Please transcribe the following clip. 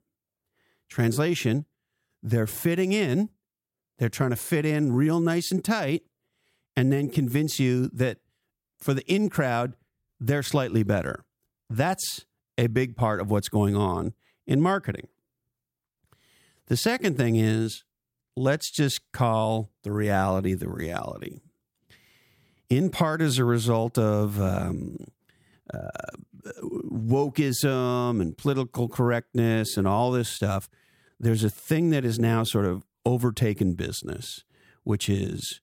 Translation, they're fitting in, they're trying to fit in real nice and tight, and then convince you that for the in crowd, they're slightly better. That's a big part of what's going on in marketing. The second thing is let's just call the reality the reality. In part as a result of um, uh, wokeism and political correctness and all this stuff, there's a thing that is now sort of overtaken business, which is